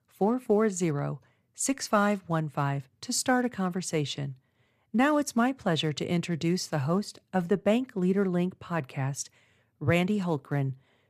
440 6515 to start a conversation. Now it's my pleasure to introduce the host of the Bank Leader Link podcast, Randy Holkgren,